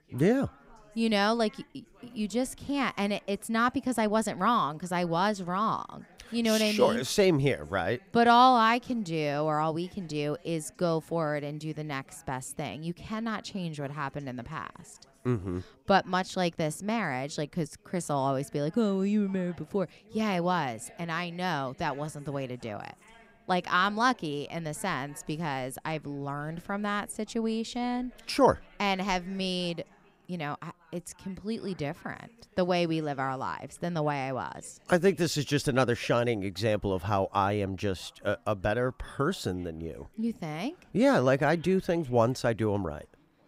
You know, like you just can't. And it's not because I wasn't wrong, because I was wrong. You know what sure. I mean? Sure. Same here, right? But all I can do or all we can do is go forward and do the next best thing. You cannot change what happened in the past. Mm-hmm. But much like this marriage, like, because Chris will always be like, oh, you were married before. Yeah, I was. And I know that wasn't the way to do it. Like, I'm lucky in the sense because I've learned from that situation. Sure. And have made. You know, it's completely different the way we live our lives than the way I was. I think this is just another shining example of how I am just a, a better person than you. You think? Yeah, like I do things once I do them right.